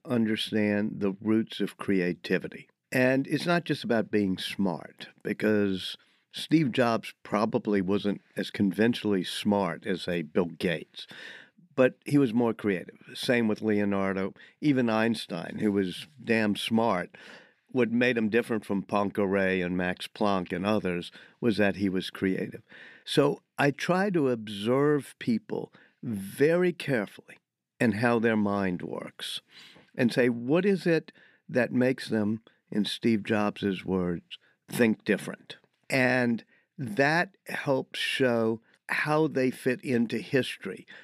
understand the roots of creativity and it's not just about being smart because steve jobs probably wasn't as conventionally smart as say bill gates but he was more creative. Same with Leonardo. Even Einstein, who was damn smart, what made him different from Poncaré and Max Planck and others was that he was creative. So I try to observe people very carefully and how their mind works, and say what is it that makes them, in Steve Jobs's words, think different, and that helps show how they fit into history